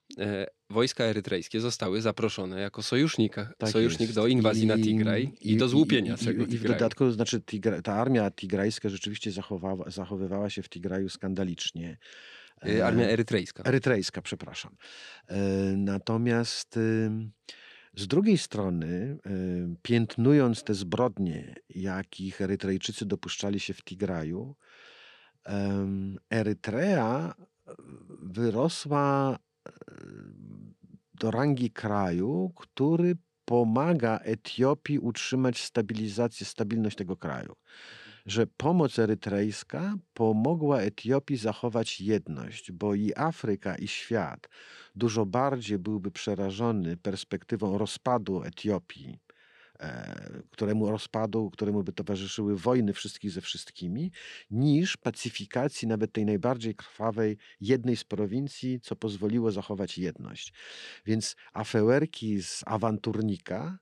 y, wojska erytrejskie zostały zaproszone jako sojusznika, tak sojusznik jest. do inwazji I, na Tigraj i, i do złupienia i, tego i, i w dodatku, znaczy, tigre, Ta armia tigrajska rzeczywiście zachowywała się w Tigraju skandal licznie armia erytrejska. erytrejska przepraszam natomiast z drugiej strony piętnując te zbrodnie jakich erytrejczycy dopuszczali się w Tigraju Erytrea wyrosła do rangi kraju który pomaga Etiopii utrzymać stabilizację stabilność tego kraju że pomoc erytrejska pomogła Etiopii zachować jedność bo i afryka i świat dużo bardziej byłby przerażony perspektywą rozpadu Etiopii e, któremu rozpadu któremu by towarzyszyły wojny wszystkich ze wszystkimi niż pacyfikacji nawet tej najbardziej krwawej jednej z prowincji co pozwoliło zachować jedność więc afewerki z awanturnika